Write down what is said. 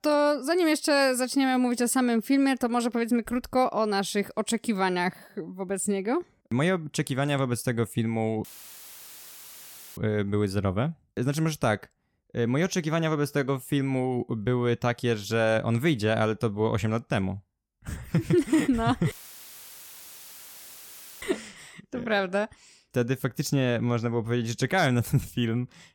to zanim jeszcze zaczniemy mówić o samym filmie, to może powiedzmy krótko o naszych oczekiwaniach wobec niego. Moje oczekiwania wobec tego filmu były zerowe. Znaczy, może tak. Moje oczekiwania wobec tego filmu były takie, że on wyjdzie, ale to było 8 lat temu. No, to yeah. prawda wtedy faktycznie można było powiedzieć, że czekałem na ten film,